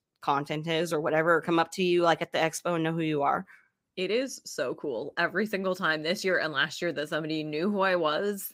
content is or whatever or come up to you like at the expo and know who you are? It is so cool. Every single time this year and last year that somebody knew who I was,